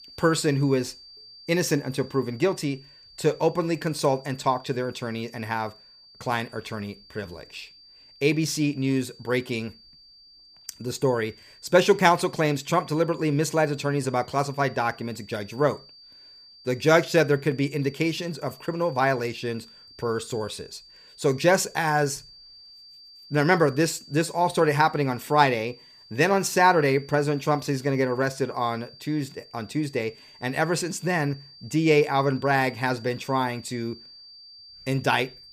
Person who is innocent until proven guilty to openly consult and talk to their attorney and have client or attorney privilege. ABC News breaking the story. Special counsel claims Trump deliberately misled attorneys about classified documents, a judge wrote. The judge said there could be indications of criminal violations per sources. So just as now remember, this this all started happening on Friday. Then on Saturday, President Trump says he's going to get arrested on Tuesday. On Tuesday, and ever since then, DA Alvin Bragg has been trying to indict